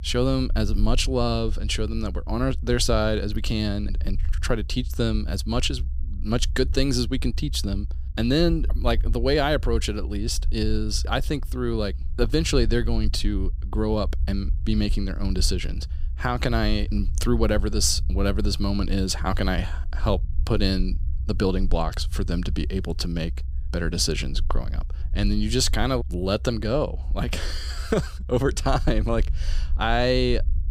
show them as much love and show them that we're on our, their side as we can, and, and try to teach them as much as much good things as we can teach them and then like the way i approach it at least is i think through like eventually they're going to grow up and be making their own decisions how can i and through whatever this whatever this moment is how can i help put in the building blocks for them to be able to make better decisions growing up and then you just kind of let them go like over time like i